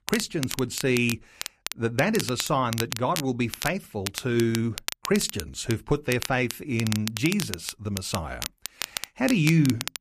Christians would see that that is a sign that God will be faithful to Christians who've put their faith in Jesus the Messiah. How do you